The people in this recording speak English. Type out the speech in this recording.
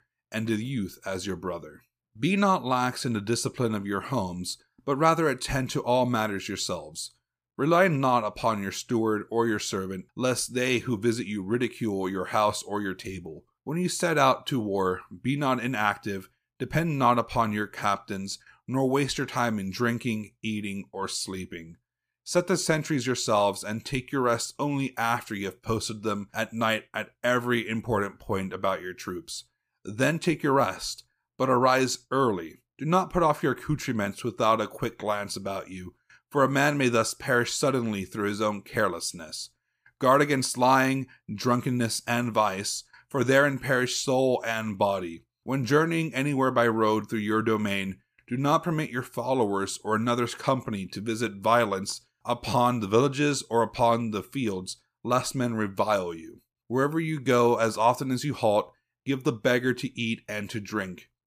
and the youth as your brother. Be not lax in the discipline of your homes, but rather attend to all matters yourselves. Rely not upon your steward or your servant, lest they who visit you ridicule your house or your table. When you set out to war, be not inactive, depend not upon your captains, nor waste your time in drinking, eating, or sleeping. Set the sentries yourselves and take your rest only after you have posted them at night at every important point about your troops. Then take your rest. But arise early. Do not put off your accoutrements without a quick glance about you, for a man may thus perish suddenly through his own carelessness. Guard against lying, drunkenness, and vice, for therein perish soul and body. When journeying anywhere by road through your domain, do not permit your followers or another's company to visit violence upon the villages or upon the fields, lest men revile you. Wherever you go, as often as you halt, give the beggar to eat and to drink.